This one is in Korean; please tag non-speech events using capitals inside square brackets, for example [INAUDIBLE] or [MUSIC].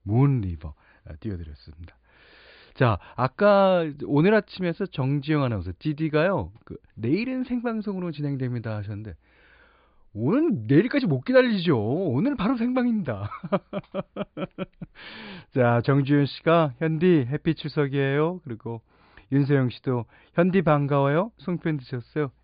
Moon River 띄워드렸습니다. 자, 아까 오늘 아침에서 정지영 아나운서 지디가요 그 내일은 생방송으로 진행됩니다 하셨는데. 오늘 내일까지 못 기다리죠. 오늘 바로 생방입니다. [웃음] [웃음] 자, 정주현 씨가, 현디, 해피 출석이에요. 그리고 윤세영 씨도, 현디 반가워요. 송편 드셨어요.